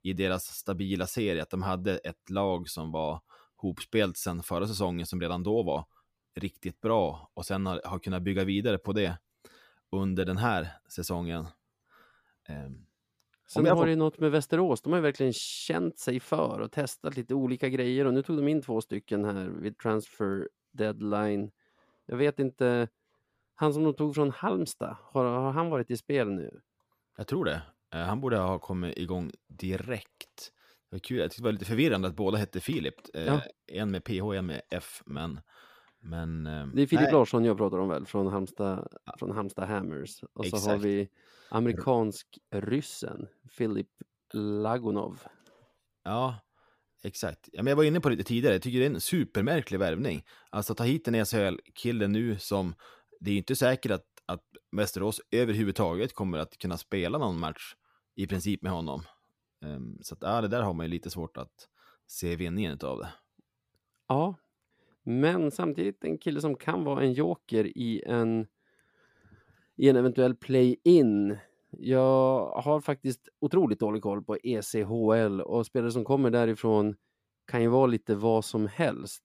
i deras stabila serie, att de hade ett lag som var hopspelt sen förra säsongen, som redan då var riktigt bra och sen har, har kunnat bygga vidare på det under den här säsongen. Eh. Sen får... har det ju något med Västerås, de har ju verkligen känt sig för och testat lite olika grejer och nu tog de in två stycken här vid transfer deadline. Jag vet inte, han som de tog från Halmstad, har, har han varit i spel nu? Jag tror det, han borde ha kommit igång direkt. Det var, kul. Jag tyckte det var lite förvirrande att båda hette Filip, ja. en med PH och en med F. Men... Men, det är Filip nej. Larsson jag pratar om väl från Hamsta ja. från Halmsta Hammers. Och exakt. så har vi amerikansk ryssen, Filip Lagunov. Ja, exakt. Ja, men jag var inne på det lite tidigare. Jag tycker det är en supermärklig värvning. Alltså ta hit en SHL-kille nu som det är ju inte säkert att Västerås att överhuvudtaget kommer att kunna spela någon match i princip med honom. Um, så att, ja, det där har man ju lite svårt att se vinningen av det. Ja. Men samtidigt en kille som kan vara en joker i en, i en eventuell play-in. Jag har faktiskt otroligt dålig koll på ECHL och spelare som kommer därifrån kan ju vara lite vad som helst.